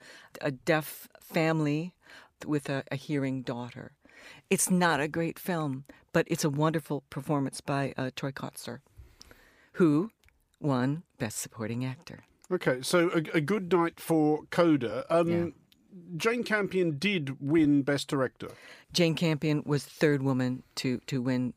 a deaf family with a, a hearing daughter. It's not a great film, but it's a wonderful performance by Troy Kotster, who won Best Supporting Actor. OK, so a, a good night for Coda. Um, yeah. Jane Campion did win Best Director. Jane Campion was third woman to, to win